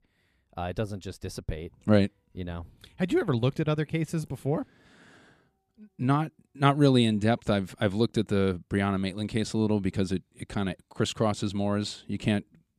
uh, it doesn't just dissipate right you know had you ever looked at other cases before not not really in depth i've i've looked at the brianna maitland case a little because it it kind of crisscrosses more as you can't